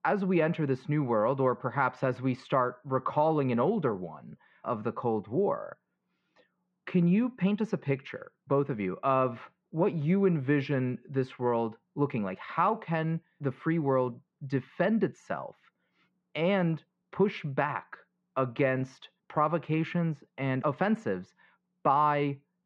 as we enter this new world, or perhaps as we start recalling an older one of the Cold War, can you paint us a picture, both of you, of what you envision this world looking like? How can the free world defend itself and push back against provocations and offensives by?